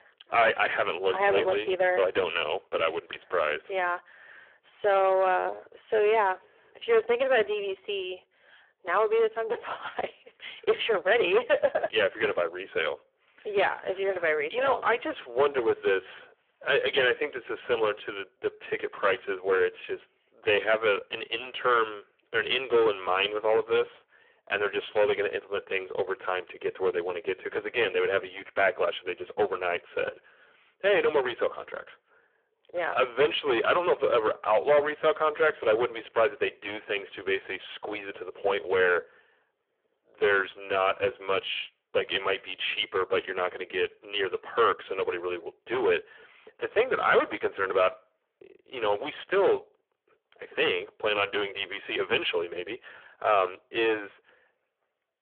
I, I haven't looked. I haven't lately. Looked either, so I don't know. But I wouldn't be surprised. Yeah. So uh, so yeah, if you're thinking about DVC now would be the time to buy if you're ready. yeah, if you're gonna buy resale. Yeah, if you're gonna buy resale. You know, I just wonder with this I, again. I think this is similar to the the ticket prices where it's just they have a an interim. Or an end goal in mind with all of this and they're just slowly going to implement things over time to get to where they want to get to because again they would have a huge backlash if they just overnight said hey no more resale contracts yeah eventually i don't know if they'll ever outlaw resale contracts but i wouldn't be surprised if they do things to basically squeeze it to the point where there's not as much like it might be cheaper but you're not going to get near the perk so nobody really will do it the thing that i would be concerned about you know we still I think plan on doing DVC eventually, maybe. Um, is I-,